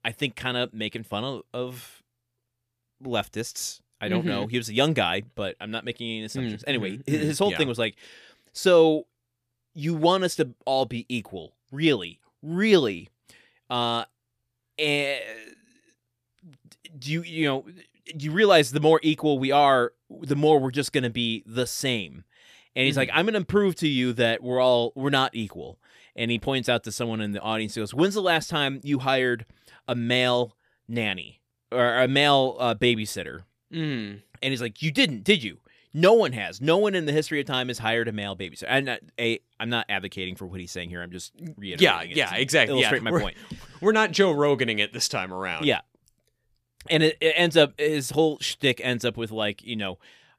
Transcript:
i think kind of making fun of, of leftists i don't mm-hmm. know he was a young guy but i'm not making any assumptions mm-hmm. anyway his, his whole yeah. thing was like so you want us to all be equal really really uh, and do you you know do you realize the more equal we are the more we're just gonna be the same and he's mm-hmm. like i'm gonna prove to you that we're all we're not equal and he points out to someone in the audience he goes when's the last time you hired a male nanny or a male uh, babysitter Mm. And he's like, "You didn't, did you? No one has. No one in the history of time has hired a male babysitter." And uh, a, I'm not advocating for what he's saying here. I'm just, reiterating yeah, yeah, exactly. Yeah. my we're, point. We're not Joe Roganing it this time around. Yeah, and it, it ends up his whole shtick ends up with like you know,